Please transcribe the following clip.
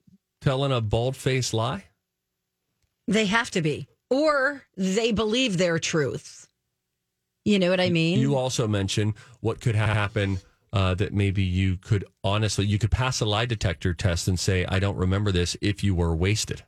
telling a bald-faced lie? They have to be, or they believe their truths. You know what I mean. You also mentioned what could happen—that uh, maybe you could honestly, you could pass a lie detector test and say, "I don't remember this." If you were wasted,